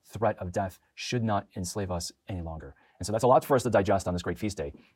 threat of death should not enslave us any longer. And so that's a lot for us to digest on this great feast day.